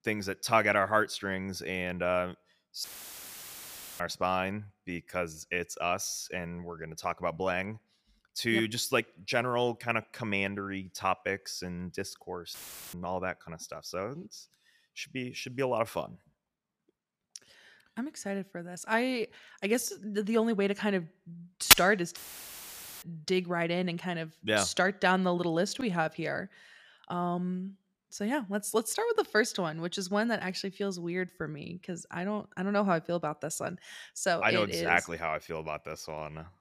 things that tug at our heartstrings and uh, send our spine because it's us and we're going to talk about bling to yep. just like general kind of commandery topics and discourse all that kind of stuff so it should be should be a lot of fun I'm excited for this. I I guess the only way to kind of start is to dig right in and kind of yeah. start down the little list we have here. Um, So yeah, let's let's start with the first one, which is one that actually feels weird for me because I don't I don't know how I feel about this one. So I know it exactly is, how I feel about this one.